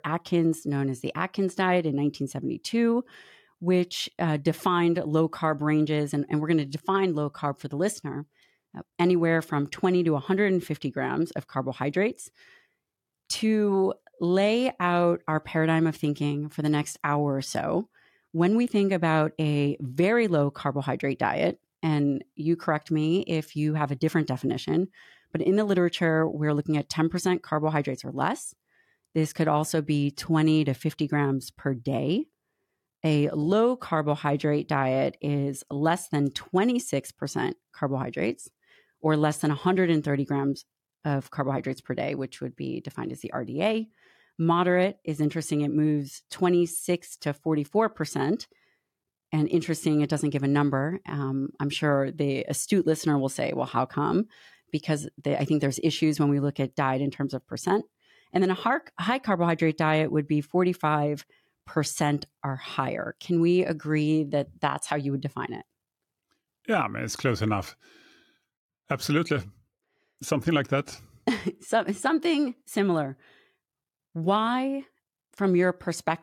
Atkins, known as the Atkins diet in 1972, which uh, defined low carb ranges. And, and we're going to define low carb for the listener uh, anywhere from 20 to 150 grams of carbohydrates. To lay out our paradigm of thinking for the next hour or so, when we think about a very low carbohydrate diet, and you correct me if you have a different definition. But in the literature, we're looking at 10% carbohydrates or less. This could also be 20 to 50 grams per day. A low carbohydrate diet is less than 26% carbohydrates or less than 130 grams of carbohydrates per day, which would be defined as the RDA. Moderate is interesting, it moves 26 to 44% and interesting it doesn't give a number um, i'm sure the astute listener will say well how come because they, i think there's issues when we look at diet in terms of percent and then a har- high carbohydrate diet would be 45 percent or higher can we agree that that's how you would define it yeah i mean it's close enough absolutely something like that so, something similar why from your